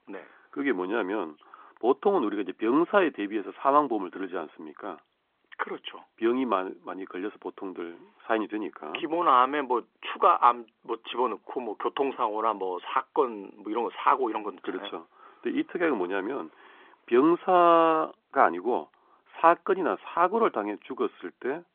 네. 그게 뭐냐면 보통은 우리가 이제 병사에 대비해서 사망보험을 들지 않습니까? 그렇죠. 병이 많이 걸려서 보통들 사인이 되니까. 기본 암에 뭐 추가 암뭐 집어넣고 뭐 교통사고나 뭐 사건 뭐 이런 거 사고 이런 건 그렇죠. 근데 이 특약은 뭐냐면 병사가 아니고 사건이나 사고를 당해 죽었을 때